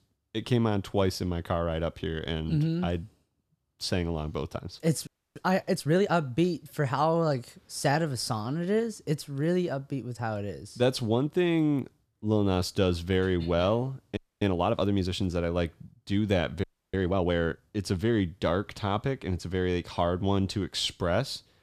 it came on twice in my car right up here and mm-hmm. I sang along both times. It's I it's really upbeat for how like sad of a song it is. It's really upbeat with how it is. That's one thing Lil Nas does very mm-hmm. well and a lot of other musicians that I like do that very well, where it's a very dark topic and it's a very like hard one to express.